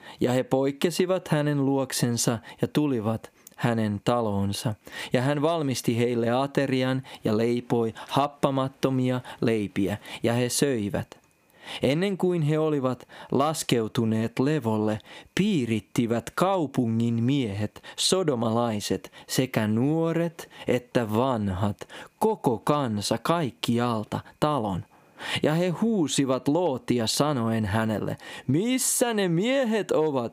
Ja he poikkesivat hänen luoksensa ja tulivat hänen taloonsa Ja hän valmisti heille aterian ja leipoi happamattomia leipiä ja he söivät. Ennen kuin he olivat Laskeutuneet levolle piirittivät kaupungin miehet, sodomalaiset, sekä nuoret että vanhat, koko kansa, kaikki alta, talon. Ja he huusivat lootia sanoen hänelle, missä ne miehet